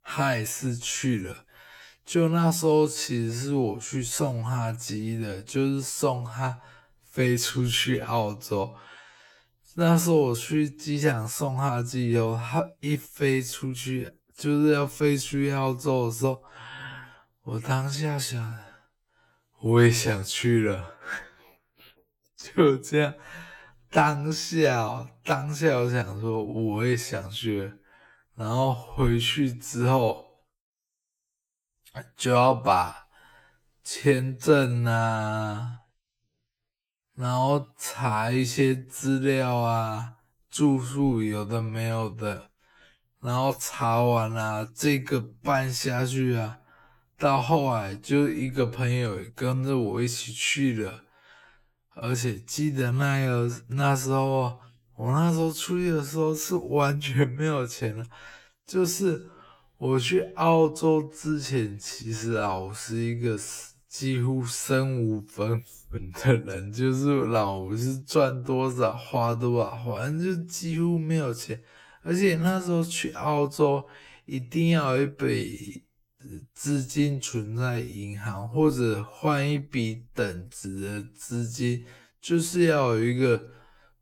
他也是去了。就那时候其实是我去送他机的，就是送他飞出去澳洲。那时候我去机场送他机，后他一飞出去就是要飞出去澳洲的时候，我当下想，我也想去了，就这样，当下当下我想说我也想去了，然后回去之后就要把签证啊，然后查一些资料啊，住宿有的没有的，然后查完了、啊、这个办下去啊，到后来就一个朋友也跟着我一起去了。而且记得那个那时候，我那时候出去的时候是完全没有钱的。就是我去澳洲之前，其实啊，我是一个几乎身无分文的人。就是老，我是赚多少花多少，反正就几乎没有钱。而且那时候去澳洲一定要有一笔资金存在银行，或者换一笔等值的资金，就是要有一个